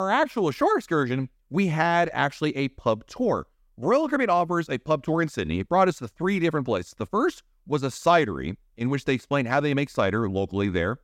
actual shore excursion, we had actually a pub tour. Royal Caribbean offers a pub tour in Sydney. It brought us to three different places. The first was a cidery, in which they explained how they make cider locally there.